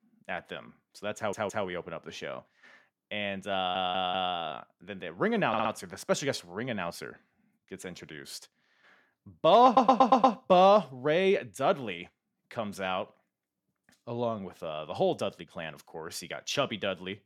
at them. So that's how we open up the show, and uh, then the ring announcer, the special guest ring announcer, gets introduced. Ba ba, Ray Dudley comes out along with uh, the whole dudley clan of course you got chubby dudley